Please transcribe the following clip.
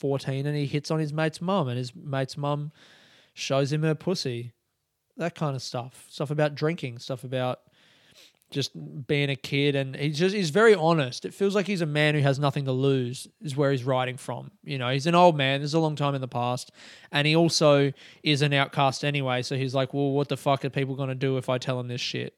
and he hits on his mate's mum, and his mate's mum shows him her pussy that kind of stuff stuff about drinking stuff about just being a kid and he's just he's very honest it feels like he's a man who has nothing to lose is where he's writing from you know he's an old man there's a long time in the past and he also is an outcast anyway so he's like well what the fuck are people going to do if i tell him this shit